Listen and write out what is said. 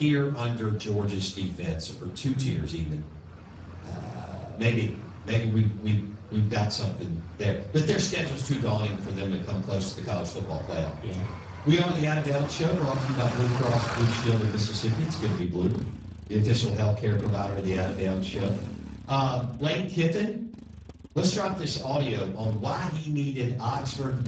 under georgia's defense or two tiers even uh, maybe maybe we've we we've, we've got something there but their schedule's too daunting for them to come close to the college football playoff yeah we are the out of bounds show brought to you by blue cross blue shield of mississippi it's good to be blue the official health care provider of the out of bounds show um, lane Kiffin, let's drop this audio on why he needed oxford